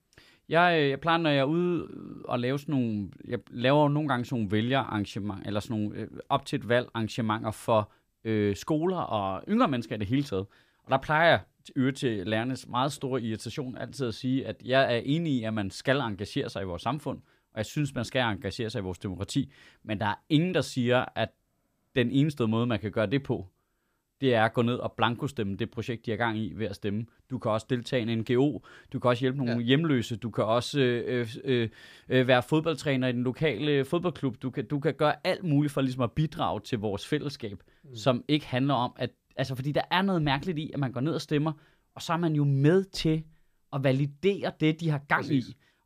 Jeg, jeg plejer, når jeg er ude og laver sådan nogle, jeg laver nogle gange sådan nogle vælgerarrangementer, eller sådan nogle op til valg for øh, skoler og yngre mennesker i det hele taget. Og der plejer jeg til øvrigt til lærernes meget store irritation altid at sige, at jeg er enig i, at man skal engagere sig i vores samfund, og jeg synes, man skal engagere sig i vores demokrati, men der er ingen, der siger, at den eneste måde, man kan gøre det på, det er at gå ned og blanco-stemme det projekt, de har gang i ved at stemme. Du kan også deltage i en NGO, du kan også hjælpe ja. nogle hjemløse, du kan også øh, øh, øh, være fodboldtræner i den lokale fodboldklub, du kan, du kan gøre alt muligt for ligesom at bidrage til vores fællesskab, mm. som ikke handler om, at, altså fordi der er noget mærkeligt i, at man går ned og stemmer, og så er man jo med til at validere det, de har gang Forløs. i.